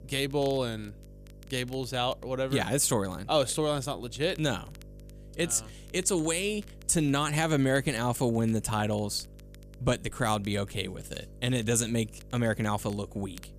Gable and Gable's out or whatever. Yeah, it's storyline. Oh, storyline's not legit. No, it's uh. it's a way to not have American Alpha win the titles, but the crowd be okay with it, and it doesn't make American Alpha look weak